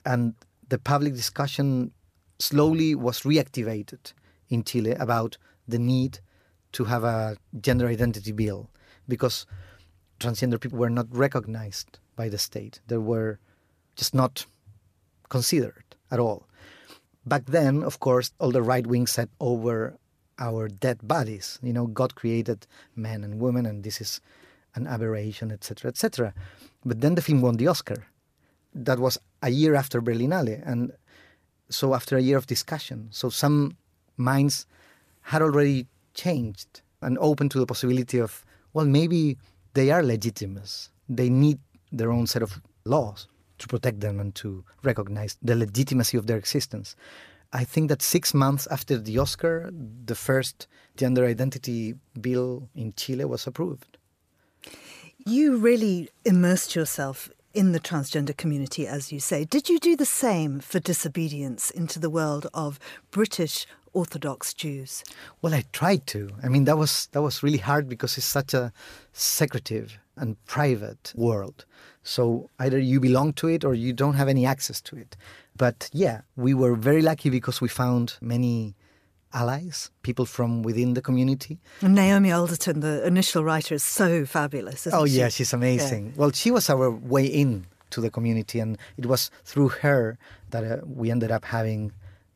and. The public discussion slowly was reactivated in Chile about the need to have a gender identity bill because transgender people were not recognized by the state. They were just not considered at all. Back then, of course, all the right wing said over our dead bodies. You know, God created men and women, and this is an aberration, etc., etc. But then the film won the Oscar. That was. A year after Berlinale, and so after a year of discussion, so some minds had already changed and opened to the possibility of well, maybe they are legitimate. They need their own set of laws to protect them and to recognize the legitimacy of their existence. I think that six months after the Oscar, the first gender identity bill in Chile was approved. You really immersed yourself in the transgender community as you say did you do the same for disobedience into the world of british orthodox jews well i tried to i mean that was that was really hard because it's such a secretive and private world so either you belong to it or you don't have any access to it but yeah we were very lucky because we found many allies people from within the community and naomi alderton the initial writer is so fabulous isn't oh yeah she? she's amazing yeah. well she was our way in to the community and it was through her that uh, we ended up having